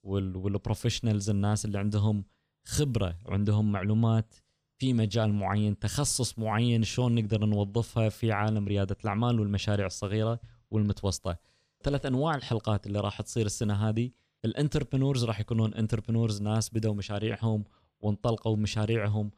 والبروفيشنالز الناس اللي عندهم خبره وعندهم معلومات في مجال معين تخصص معين شلون نقدر نوظفها في عالم ريادة الأعمال والمشاريع الصغيرة والمتوسطة ثلاث أنواع الحلقات اللي راح تصير السنة هذه الانتربنورز راح يكونون انتربنورز ناس بدوا مشاريعهم وانطلقوا مشاريعهم